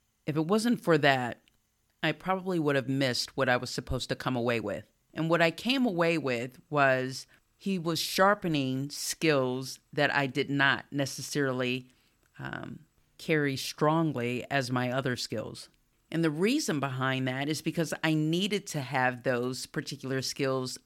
if it wasn't for that, I probably would have missed what I was supposed to come away with. And what I came away with was he was sharpening skills that I did not necessarily um, carry strongly as my other skills. And the reason behind that is because I needed to have those particular skills